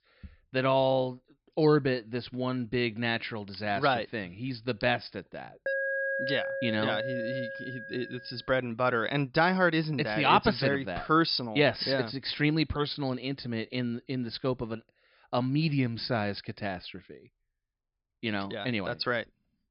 that all orbit this one big natural disaster right. thing. He's the best at that. Yeah, you know, yeah, he he. he it's his bread and butter, and Die Hard isn't. It's that. the opposite it's very of that. personal. Yes, yeah. it's extremely personal and intimate in in the scope of an, a a medium sized catastrophe. You know. Yeah, anyway, that's right.